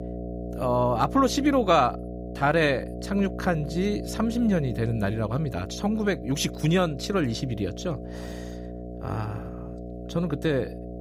어, 아폴로 11호가 달에 착륙한지 30년이 되는 날이라고 합니다. 1969년 7월 20일이었죠. 아, 저는 그때